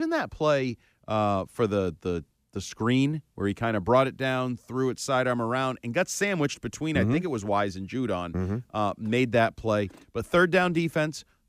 that play uh, for the, the the screen where he kind of brought it down, threw it sidearm around, and got sandwiched between, mm-hmm. I think it was Wise and Judon, mm-hmm. uh, made that play. But third down defense,